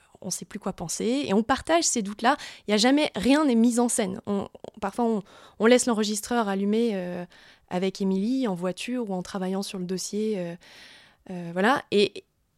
on sait plus quoi penser et on partage ces doutes là. a jamais, rien n'est mis en scène. On, on, parfois, on, on laisse l'enregistreur allumé. Euh, avec Émilie, en voiture ou en travaillant sur le dossier, euh, euh, voilà. Et,